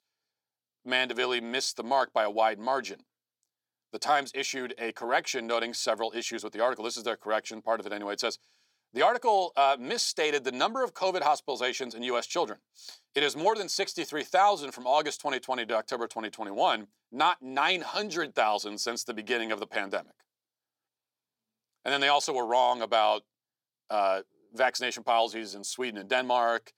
mandavilli missed the mark by a wide margin the times issued a correction noting several issues with the article this is their correction part of it anyway it says the article uh, misstated the number of covid hospitalizations in u.s. children it is more than 63000 from august 2020 to october 2021 not 900000 since the beginning of the pandemic and then they also were wrong about uh, vaccination policies in sweden and denmark